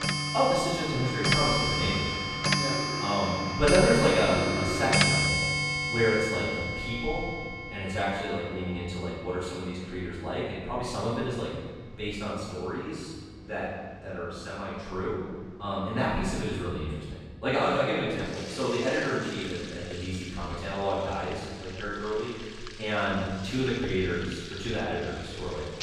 oh this is just a history of comics but the names are changed yeah um, but then there's like a, a section of it where it's like the people and it's actually like leaning into like what are some of these creators like and probably some of it is like based on stories that that are semi true um, and that piece of it is really interesting like i'll, okay. I'll give an example like so the editor in chief at, at the dc comics analog dies like very early and two of the creators or two of the editors who are like